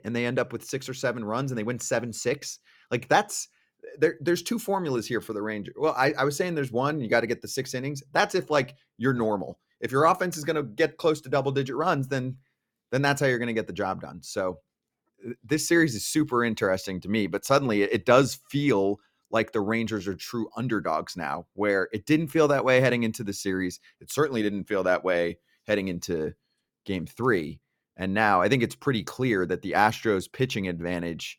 and they end up with six or seven runs and they win seven six like that's there, there's two formulas here for the ranger well I, I was saying there's one you got to get the six innings that's if like you're normal if your offense is going to get close to double digit runs then then that's how you're going to get the job done so this series is super interesting to me but suddenly it does feel like the Rangers are true underdogs now where it didn't feel that way heading into the series it certainly didn't feel that way heading into game 3 and now i think it's pretty clear that the Astros pitching advantage